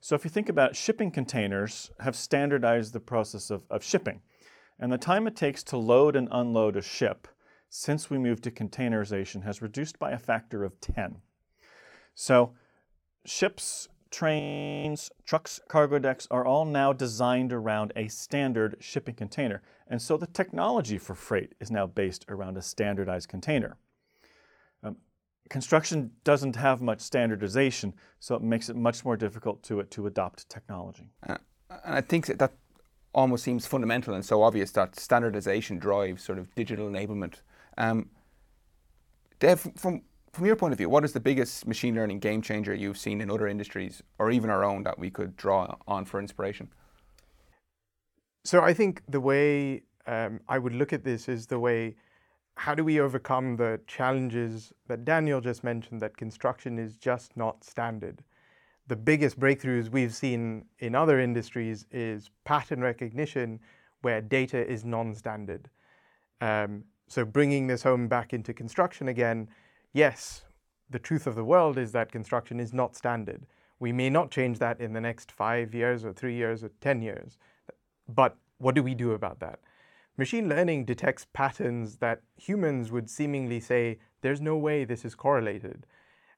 so if you think about it, shipping containers have standardized the process of, of shipping and the time it takes to load and unload a ship since we moved to containerization has reduced by a factor of 10 so ships trains trucks cargo decks are all now designed around a standard shipping container and so the technology for freight is now based around a standardized container Construction doesn't have much standardization, so it makes it much more difficult to to adopt technology. Uh, and I think that, that almost seems fundamental and so obvious that standardization drives sort of digital enablement. Um, Dev, from, from your point of view, what is the biggest machine learning game changer you've seen in other industries or even our own that we could draw on for inspiration? So I think the way um, I would look at this is the way. How do we overcome the challenges that Daniel just mentioned that construction is just not standard? The biggest breakthroughs we've seen in other industries is pattern recognition where data is non standard. Um, so bringing this home back into construction again, yes, the truth of the world is that construction is not standard. We may not change that in the next five years or three years or 10 years, but what do we do about that? Machine learning detects patterns that humans would seemingly say there's no way this is correlated,